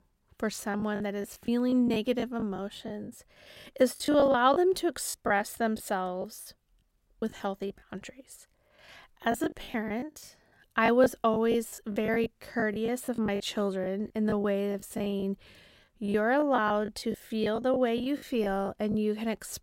for someone that is feeling negative emotions is to allow them to express themselves with healthy boundaries. As a parent, I was always very courteous of my children in the way of saying, You're allowed to feel the way you feel, and you can